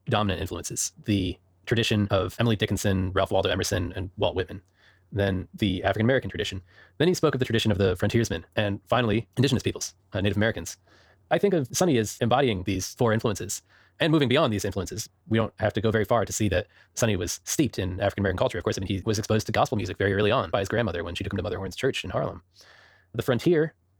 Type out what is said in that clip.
dominant influences the tradition of Emily Dickinson, Ralph Waldo Emerson, and Walt Whitman, then the African American tradition. Then he spoke of the tradition of the frontiersmen, and finally, indigenous peoples. Uh, Native Americans. I think of Sonny as embodying these four influences and moving beyond these influences. We don't have to go very far to see that Sonny was steeped in African American culture. Of course, I mean, he was exposed to gospel music very early on by his grandmother when she took him to Mother Horn's church in Harlem. The Frontier,